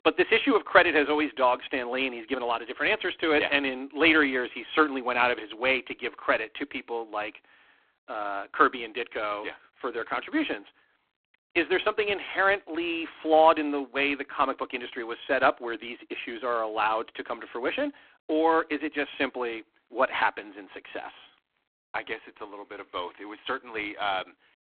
but this issue of credit has always dogged Stan Lee, and he's given a lot of different answers to it. Yeah. And in later years, he certainly went out of his way to give credit to people like uh, Kirby and Ditko yeah. for their contributions. Is there something inherently flawed in the way the comic book industry was set up, where these issues are allowed to come to fruition, or is it just simply what happens in success? I guess it's a little bit of both. It was certainly—I um,